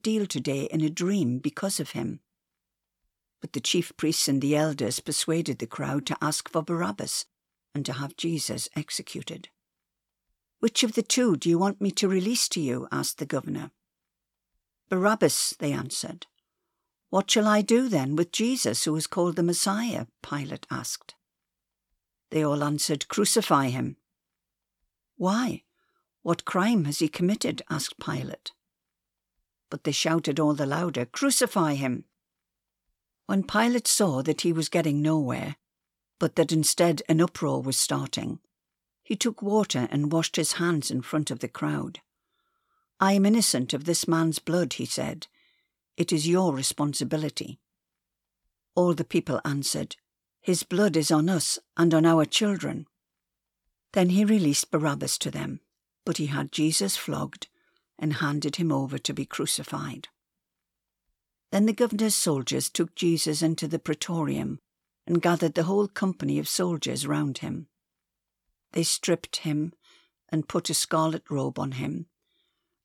deal today in a dream because of him. But the chief priests and the elders persuaded the crowd to ask for Barabbas and to have Jesus executed. Which of the two do you want me to release to you? asked the governor. Barabbas, they answered. What shall I do then with Jesus who is called the Messiah? Pilate asked. They all answered, Crucify him. Why? What crime has he committed? asked Pilate. But they shouted all the louder, Crucify him. When Pilate saw that he was getting nowhere, but that instead an uproar was starting, he took water and washed his hands in front of the crowd. I am innocent of this man's blood, he said. It is your responsibility. All the people answered, his blood is on us and on our children. Then he released Barabbas to them, but he had Jesus flogged and handed him over to be crucified. Then the governor's soldiers took Jesus into the praetorium and gathered the whole company of soldiers round him. They stripped him and put a scarlet robe on him